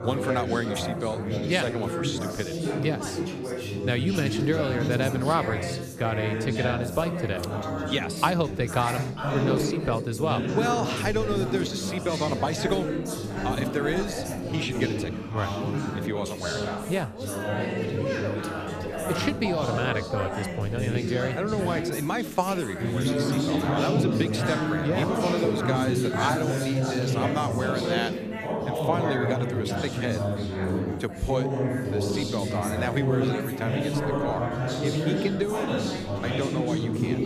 one for not wearing your seatbelt and yeah. the second one for stupidity. Yes. Now you mentioned earlier that Evan Roberts got a ticket on his bike today. Yes. I hope they got him for no seatbelt as well. Well, I don't know that there's a seatbelt on a bicycle. Uh, if there is, he should get a ticket. Right. If he wasn't wearing it. Yeah. It should be automatic, though, at this point, don't you think, Jerry? I don't know why it's my father. Even wears a seatbelt now, and that was a big step for him. Yeah. He was one of those guys that I don't need this. I'm not wearing that. And finally, we got it through his thick head to put the seatbelt on, and now he wears it every time he gets in the car. If he can do it, I don't know why you can't.